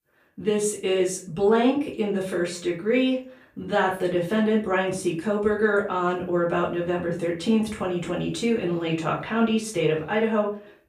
This is blank in the first degree that the defendant, Brian C. Koberger, on or about November 13th, 2022 in Latah County, state of Idaho,